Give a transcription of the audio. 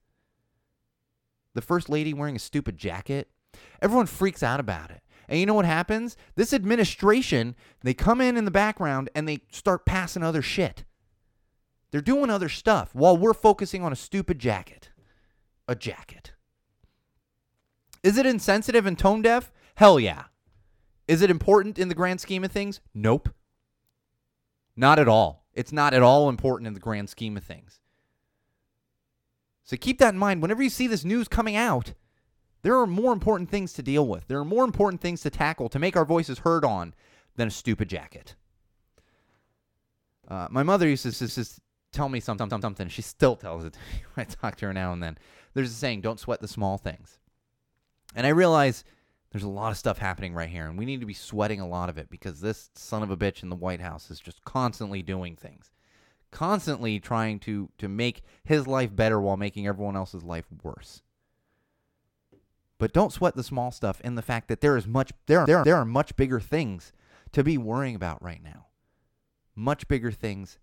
the first lady wearing a stupid jacket, everyone freaks out about it. And you know what happens? This administration, they come in in the background and they start passing other shit. They're doing other stuff while we're focusing on a stupid jacket. A jacket. Is it insensitive and tone deaf? Hell yeah is it important in the grand scheme of things nope not at all it's not at all important in the grand scheme of things so keep that in mind whenever you see this news coming out there are more important things to deal with there are more important things to tackle to make our voices heard on than a stupid jacket uh, my mother used to tell me something she still tells it to me when i talk to her now and then there's a saying don't sweat the small things and i realize there's a lot of stuff happening right here, and we need to be sweating a lot of it because this son of a bitch in the White House is just constantly doing things. Constantly trying to to make his life better while making everyone else's life worse. But don't sweat the small stuff in the fact that there is much there are much bigger things to be worrying about right now. Much bigger things